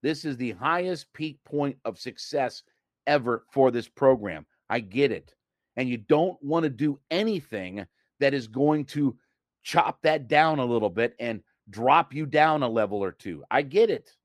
this is the highest peak point of success ever for this program i get it and you don't want to do anything that is going to chop that down a little bit and drop you down a level or two. I get it.